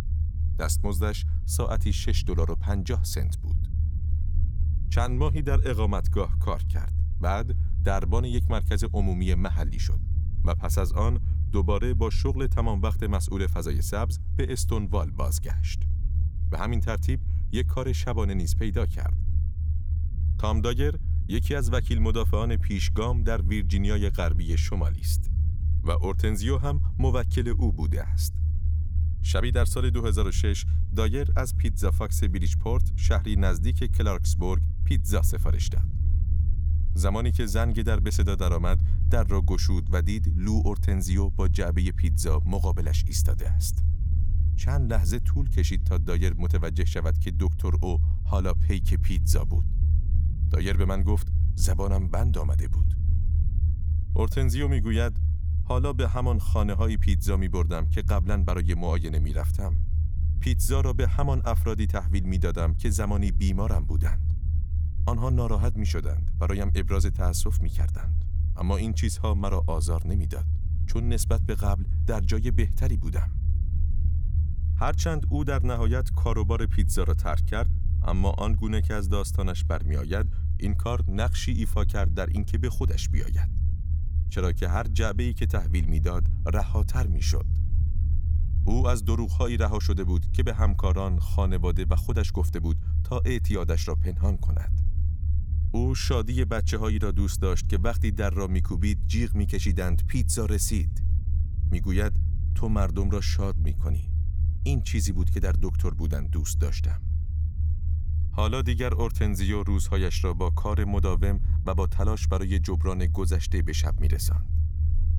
دستمزدش ساعتی 6 دلار و 50 سنت بود. چند ماهی در اقامتگاه کار کرد. بعد دربان یک مرکز عمومی محلی شد و پس از آن دوباره با شغل تمام وقت مسئول فضای سبز به استونوال بازگشت. به همین ترتیب یک کار شبانه نیز پیدا کرد. تام داگر یکی از وکیل مدافعان پیشگام در ویرجینیای غربی شمالی است و اورتنزیو هم موکل او بوده است. شبی در سال 2006 دایر از پیتزا فاکس بریچپورت شهری نزدیک کلارکسبورگ پیتزا سفارش داد. زمانی که زنگ در به صدا درآمد، در را گشود و دید لو اورتنزیو با جعبه پیتزا مقابلش ایستاده است. چند لحظه طول کشید تا دایر متوجه شود که دکتر او حالا پیک پیتزا بود. دایر به من گفت زبانم بند آمده بود. اورتنزیو میگوید حالا به همان خانه های پیتزا می بردم که قبلا برای معاینه می رفتم. پیتزا را به همان افرادی تحویل می دادم که زمانی بیمارم بودند. آنها ناراحت می شدند برایم ابراز تأسف می کردند. اما این چیزها مرا آزار نمیداد. چون نسبت به قبل در جای بهتری بودم. هرچند او در نهایت کاروبار پیتزا را ترک کرد، اما آن گونه که از داستانش برمیآید این کار نقشی ایفا کرد در اینکه به خودش بیاید. چرا که هر جعبه که تحویل میداد رهاتر میشد. او از دروغهایی رها شده بود که به همکاران، خانواده و خودش گفته بود تا اعتیادش را پنهان کند. او شادی بچه هایی را دوست داشت که وقتی در را میکوبید جیغ میکشیدند پیتزا رسید. میگوید تو مردم را شاد میکنی. این چیزی بود که در دکتر بودن دوست داشتم. حالا دیگر اورتنزیو روزهایش را با کار مداوم و با تلاش برای جبران گذشته به شب میرساند.